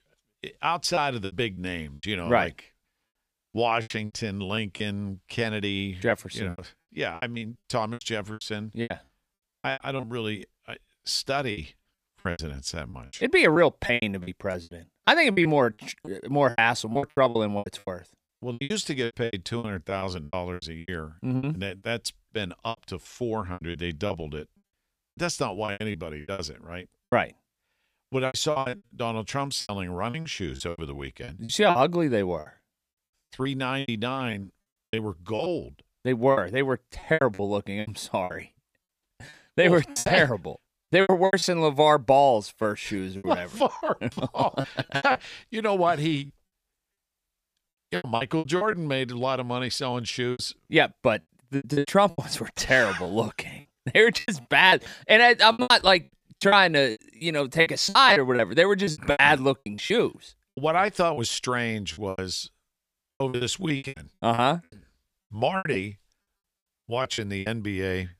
Outside of the big names, you know, right. like Washington, Lincoln, Kennedy, Jefferson. You know, yeah, I mean, Thomas Jefferson. Yeah. I, I don't really I study. Presidents that much. It'd be a real pain to be president. I think it'd be more, tr- more hassle, more trouble than what it's worth. Well, they used to get paid two hundred thousand dollars a year. Mm-hmm. And that that's been up to four hundred. They doubled it, but that's not why anybody does it, right? Right. What I saw, it, Donald Trump selling running shoes over the weekend. Did you see how ugly they were. Three ninety nine. They were gold. They were. They were terrible looking. I'm sorry. They well, were terrible. I- they were worse than LeVar Ball's first shoes or whatever. Levar Ball. you know what? He, you know, Michael Jordan made a lot of money selling shoes. Yeah, but the, the Trump ones were terrible looking. They were just bad. And I, I'm not like trying to, you know, take a side or whatever. They were just bad looking shoes. Well, what I thought was strange was over this weekend. Uh huh. Marty watching the NBA